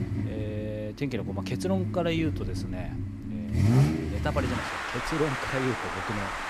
えー、天気の子、まあ結論から言うとですね、えー、ネタバレじゃないですよ結論から言うと僕の